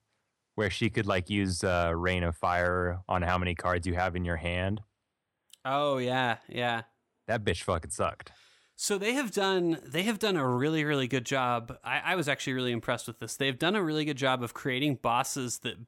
where she could like use uh, rain of fire on how many cards you have in your hand. Oh yeah, yeah. That bitch fucking sucked. So they have done they have done a really really good job. I, I was actually really impressed with this. They have done a really good job of creating bosses that